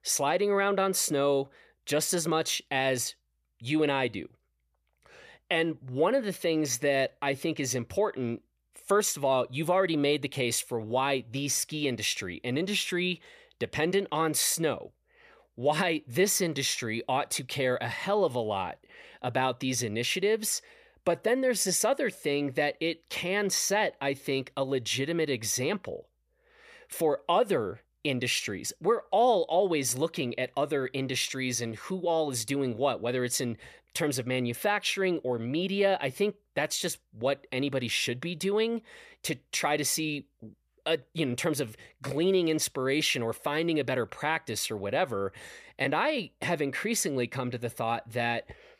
sliding around on snow just as much as you and I do. And one of the things that I think is important, first of all, you've already made the case for why the ski industry, an industry dependent on snow, why this industry ought to care a hell of a lot about these initiatives. But then there's this other thing that it can set, I think, a legitimate example for other industries. We're all always looking at other industries and who all is doing what, whether it's in terms of manufacturing or media I think that's just what anybody should be doing to try to see a, you know in terms of gleaning inspiration or finding a better practice or whatever and I have increasingly come to the thought that